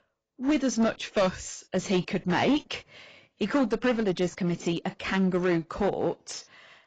with as much fuss as he could make he called the privileges committee a kangaroo court